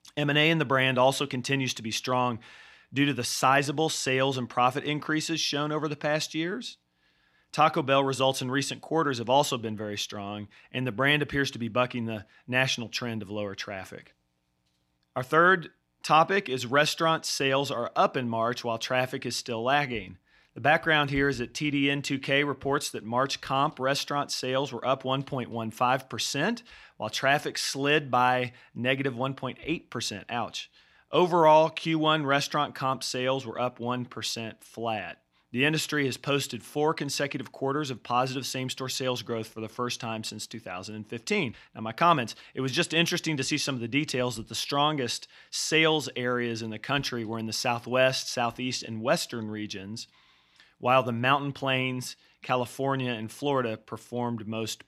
M and A the brand also continues to be strong. Due to the sizable sales and profit increases shown over the past years, Taco Bell results in recent quarters have also been very strong, and the brand appears to be bucking the national trend of lower traffic. Our third topic is restaurant sales are up in March while traffic is still lagging. The background here is that TDN2K reports that March Comp restaurant sales were up 1.15% while traffic slid by negative 1.8%. Ouch. Overall, Q1 restaurant comp sales were up 1% flat. The industry has posted four consecutive quarters of positive same store sales growth for the first time since 2015. Now, my comments it was just interesting to see some of the details that the strongest sales areas in the country were in the Southwest, Southeast, and Western regions, while the mountain plains, California, and Florida performed most